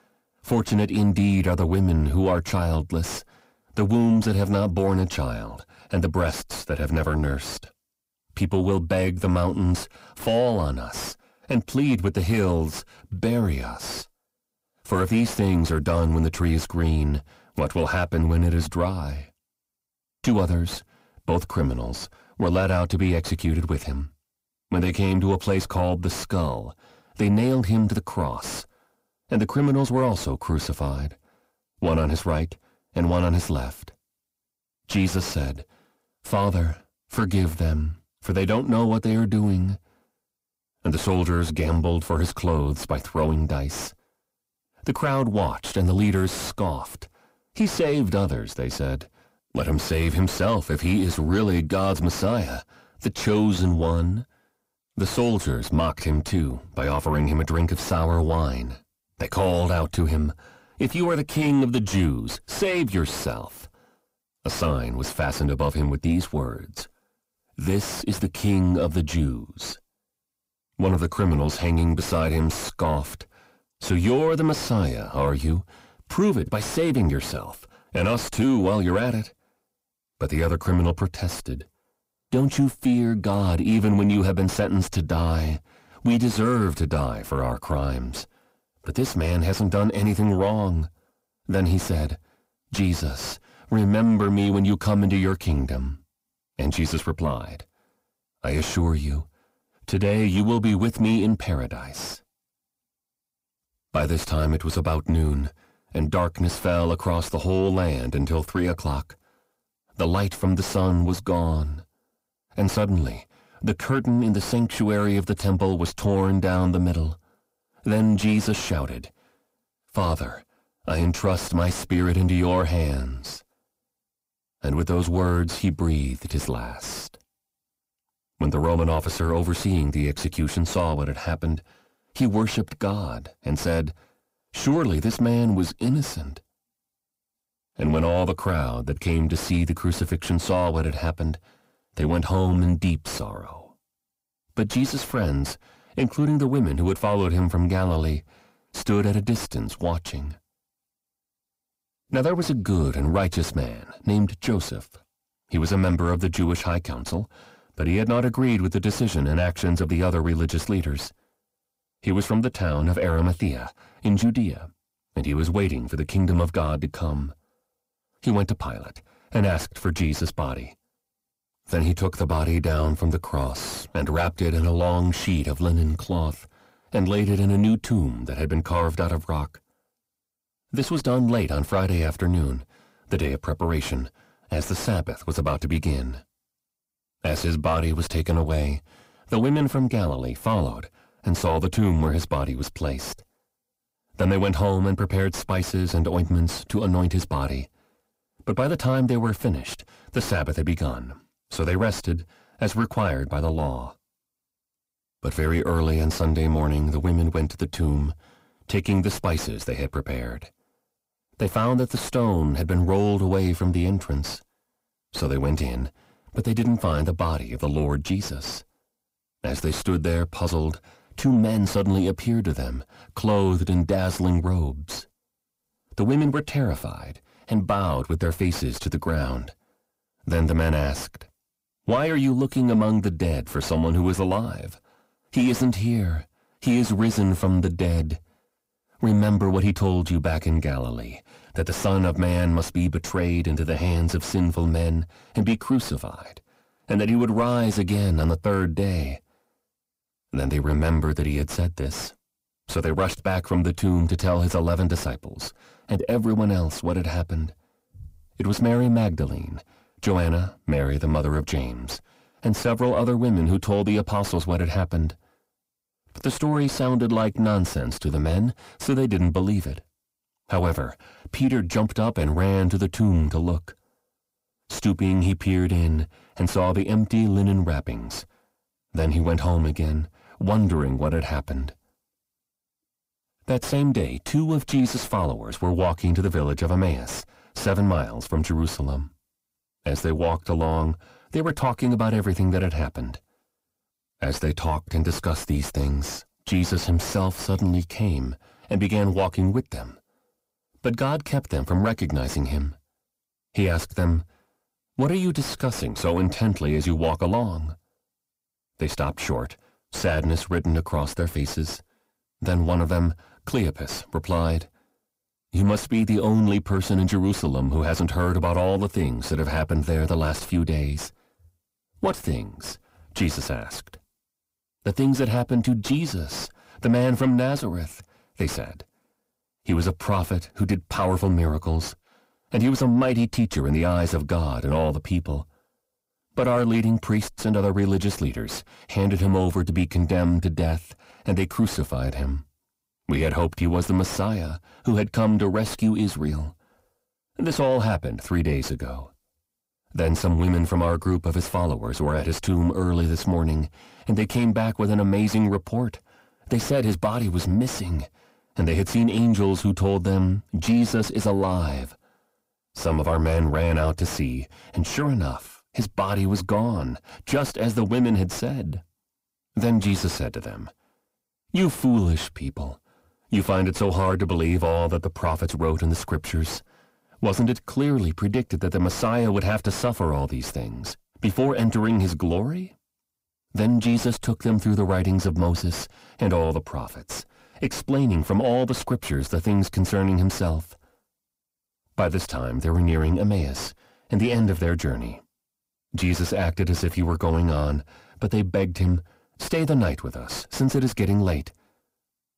Fortunate indeed are the women who are childless, the wombs that have not borne a child, and the breasts that have never nursed. People will beg the mountains, Fall on us! And plead with the hills, Bury us. For if these things are done when the tree is green, what will happen when it is dry? Two others, both criminals, were led out to be executed with him. When they came to a place called the skull, they nailed him to the cross, and the criminals were also crucified one on his right and one on his left. Jesus said, Father, forgive them, for they don't know what they are doing. And the soldiers gambled for his clothes by throwing dice. The crowd watched, and the leaders scoffed. He saved others, they said. Let him save himself if he is really God's Messiah, the chosen one. The soldiers mocked him, too, by offering him a drink of sour wine. They called out to him, If you are the king of the Jews, save yourself. A sign was fastened above him with these words, This is the king of the Jews. One of the criminals hanging beside him scoffed. So you're the Messiah, are you? Prove it by saving yourself, and us too, while you're at it. But the other criminal protested. Don't you fear God even when you have been sentenced to die. We deserve to die for our crimes. But this man hasn't done anything wrong. Then he said, Jesus, remember me when you come into your kingdom. And Jesus replied, I assure you, Today you will be with me in paradise. By this time it was about noon, and darkness fell across the whole land until three o'clock. The light from the sun was gone, and suddenly the curtain in the sanctuary of the temple was torn down the middle. Then Jesus shouted, Father, I entrust my spirit into your hands. And with those words he breathed his last. When the Roman officer overseeing the execution saw what had happened, he worshipped God and said, Surely this man was innocent. And when all the crowd that came to see the crucifixion saw what had happened, they went home in deep sorrow. But Jesus' friends, including the women who had followed him from Galilee, stood at a distance watching. Now there was a good and righteous man named Joseph, he was a member of the Jewish high council. But he had not agreed with the decision and actions of the other religious leaders. He was from the town of Arimathea in Judea, and he was waiting for the kingdom of God to come. He went to Pilate and asked for Jesus' body. Then he took the body down from the cross and wrapped it in a long sheet of linen cloth and laid it in a new tomb that had been carved out of rock. This was done late on Friday afternoon, the day of preparation, as the Sabbath was about to begin. As his body was taken away, the women from Galilee followed and saw the tomb where his body was placed. Then they went home and prepared spices and ointments to anoint his body. But by the time they were finished, the Sabbath had begun, so they rested, as required by the law. But very early on Sunday morning, the women went to the tomb, taking the spices they had prepared. They found that the stone had been rolled away from the entrance, so they went in. But they didn't find the body of the Lord Jesus. As they stood there, puzzled, two men suddenly appeared to them, clothed in dazzling robes. The women were terrified and bowed with their faces to the ground. Then the men asked, Why are you looking among the dead for someone who is alive? He isn't here, he is risen from the dead. Remember what he told you back in Galilee. That the Son of Man must be betrayed into the hands of sinful men and be crucified, and that he would rise again on the third day. Then they remembered that he had said this, so they rushed back from the tomb to tell his eleven disciples and everyone else what had happened. It was Mary Magdalene, Joanna, Mary the mother of James, and several other women who told the apostles what had happened. But the story sounded like nonsense to the men, so they didn't believe it. However, Peter jumped up and ran to the tomb to look. Stooping, he peered in and saw the empty linen wrappings. Then he went home again, wondering what had happened. That same day, two of Jesus' followers were walking to the village of Emmaus, seven miles from Jerusalem. As they walked along, they were talking about everything that had happened. As they talked and discussed these things, Jesus himself suddenly came and began walking with them. But God kept them from recognizing him. He asked them, What are you discussing so intently as you walk along? They stopped short, sadness written across their faces. Then one of them, Cleopas, replied, You must be the only person in Jerusalem who hasn't heard about all the things that have happened there the last few days. What things? Jesus asked. The things that happened to Jesus, the man from Nazareth, they said. He was a prophet who did powerful miracles, and he was a mighty teacher in the eyes of God and all the people. But our leading priests and other religious leaders handed him over to be condemned to death, and they crucified him. We had hoped he was the Messiah who had come to rescue Israel. This all happened three days ago. Then some women from our group of his followers were at his tomb early this morning, and they came back with an amazing report. They said his body was missing. And they had seen angels who told them, Jesus is alive. Some of our men ran out to see, and sure enough, his body was gone, just as the women had said. Then Jesus said to them, You foolish people, you find it so hard to believe all that the prophets wrote in the scriptures? Wasn't it clearly predicted that the Messiah would have to suffer all these things before entering his glory? Then Jesus took them through the writings of Moses and all the prophets. Explaining from all the scriptures the things concerning himself. By this time they were nearing Emmaus, and the end of their journey. Jesus acted as if he were going on, but they begged him, Stay the night with us, since it is getting late.